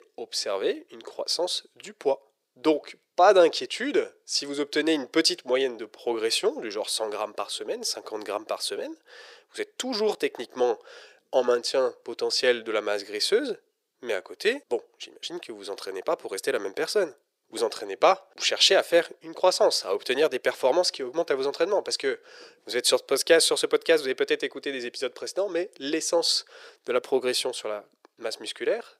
observer une croissance du poids. Donc, pas d'inquiétude, si vous obtenez une petite moyenne de progression, du genre 100 grammes par semaine, 50 grammes par semaine, vous êtes toujours techniquement en maintien potentiel de la masse graisseuse, mais à côté, bon, j'imagine que vous, vous entraînez pas pour rester la même personne. Vous entraînez pas, vous cherchez à faire une croissance, à obtenir des performances qui augmentent à vos entraînements, parce que vous êtes sur ce podcast, sur ce podcast vous avez peut-être écouté des épisodes précédents, mais l'essence de la progression sur la masse musculaire,